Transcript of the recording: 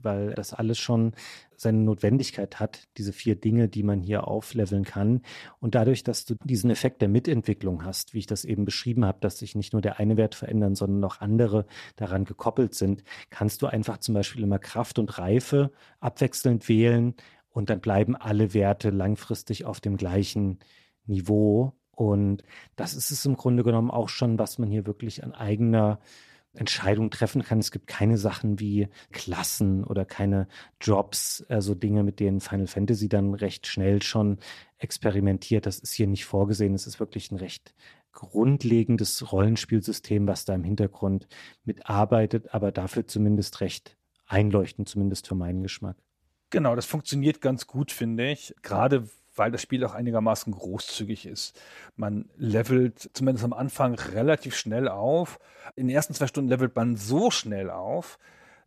weil das alles schon seine Notwendigkeit hat, diese vier Dinge, die man hier aufleveln kann. Und dadurch, dass du diesen Effekt der Mitentwicklung hast, wie ich das eben beschrieben habe, dass sich nicht nur der eine Wert verändern, sondern auch andere daran gekoppelt sind, kannst du einfach zum Beispiel immer Kraft und Reife abwechselnd wählen und dann bleiben alle Werte langfristig auf dem gleichen Niveau. Und das ist es im Grunde genommen auch schon, was man hier wirklich an eigener Entscheidung treffen kann. Es gibt keine Sachen wie Klassen oder keine Jobs, also Dinge, mit denen Final Fantasy dann recht schnell schon experimentiert. Das ist hier nicht vorgesehen. Es ist wirklich ein recht grundlegendes Rollenspielsystem, was da im Hintergrund mitarbeitet, aber dafür zumindest recht einleuchtend, zumindest für meinen Geschmack. Genau, das funktioniert ganz gut, finde ich. Gerade weil das Spiel auch einigermaßen großzügig ist. Man levelt zumindest am Anfang relativ schnell auf. In den ersten zwei Stunden levelt man so schnell auf,